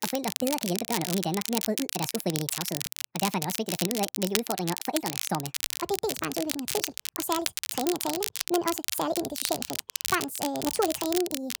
og forældre bedre kan hjælpe børn og unge i Danmark med at bryde ud af deres ufrivillige tavshed. Og derfor er det også vigtigt at finde ud af, hvilke udfordringer forældrene står med. Og det er dels barnets udvikling og trivsel, og særligt træning af tale, men også særligt ind i det sociale felt barnets øh, naturlige træning i